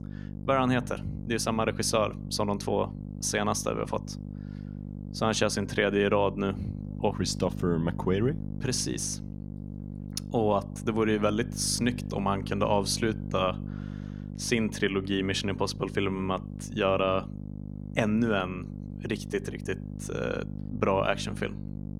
Bäran heter? Det är ju samma regissör som de två senaste vi har fått. Så han kör sin tredje rad nu. Christopher McQuarrie Precis. Och att det vore ju väldigt snyggt om han kunde avsluta sin trilogi Mission Impossible-filmen med att göra ännu en riktigt, riktigt bra actionfilm.